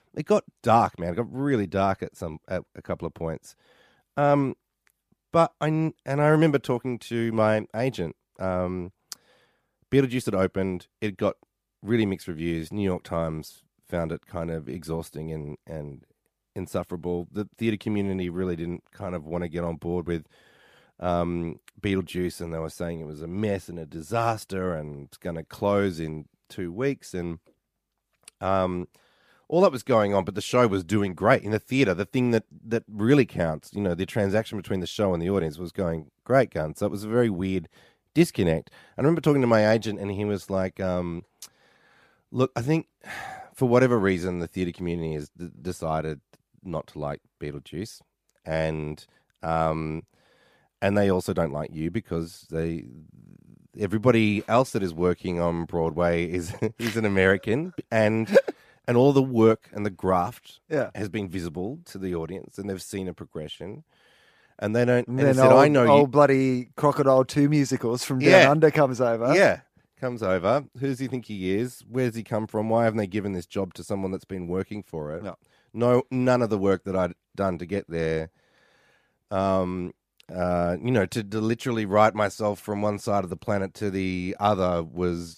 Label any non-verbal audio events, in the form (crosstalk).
It got dark, man. It got really dark at some, at a couple of points. Um, but I, and I remember talking to my agent, um, Beetlejuice had opened. It got really mixed reviews. New York times found it kind of exhausting and, and insufferable. The theater community really didn't kind of want to get on board with, um, Beetlejuice. And they were saying it was a mess and a disaster and it's going to close in Two weeks and um, all that was going on, but the show was doing great in the theatre. The thing that that really counts, you know, the transaction between the show and the audience was going great gun. So it was a very weird disconnect. I remember talking to my agent, and he was like, um, "Look, I think for whatever reason, the theatre community has decided not to like Beetlejuice, and um, and they also don't like you because they." Everybody else that is working on Broadway is, is an American and (laughs) and all the work and the graft yeah. has been visible to the audience and they've seen a progression. And they don't and and then said, old, I know the bloody crocodile two musicals from down yeah. under comes over. Yeah. Comes over. Who does he think he is? Where's he come from? Why haven't they given this job to someone that's been working for it? No. no none of the work that I'd done to get there. Um uh, you know, to, to literally write myself from one side of the planet to the other was